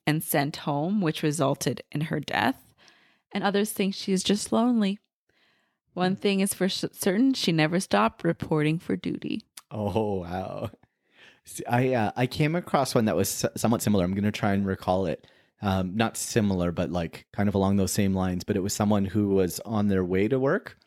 and sent home, which resulted in her death. And others think she is just lonely. One thing is for certain: she never stopped reporting for duty. Oh wow! See, I uh, I came across one that was somewhat similar. I'm going to try and recall it. Um, not similar, but like kind of along those same lines. But it was someone who was on their way to work.